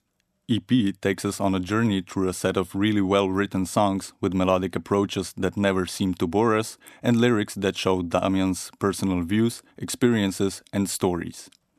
EP takes us on a journey through a set of really well written songs with melodic approaches that never seem to bore us and lyrics that show Damian's personal views, experiences, and stories.